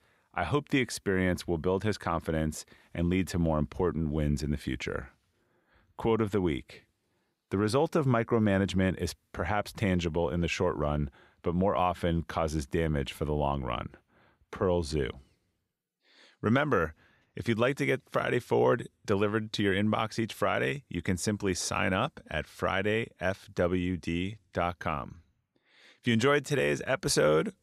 I hope the experience will build his confidence and lead to more important wins in the future. Quote of the week The result of micromanagement is perhaps tangible in the short run, but more often causes damage for the long run. Pearl Zoo. Remember, if you'd like to get Friday Forward delivered to your inbox each Friday, you can simply sign up at FridayFWD.com. If you enjoyed today's episode